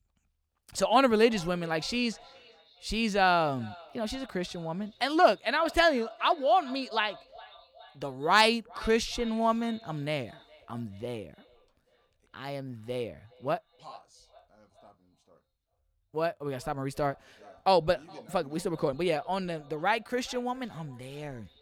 so on a religious woman, like she's she's um, you know, she's a Christian woman. And look, and I was telling you, I want not meet like the right Christian woman, I'm there. I'm there. I am there. What? Pause. I have to stop and restart. What? Oh, we gotta stop and restart. Yeah. Oh, but you fuck We still recording. But yeah, on the the right Christian woman, I'm there.